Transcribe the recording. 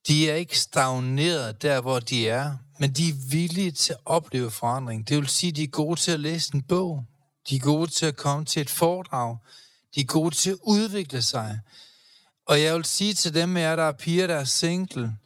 De er ikke stagneret der, hvor de er, men de er villige til at opleve forandring. Det vil sige, de er gode til at læse en bog, de er gode til at komme til et foredrag, de er gode til at udvikle sig. Og jeg vil sige til dem af jer, der er piger, der er single,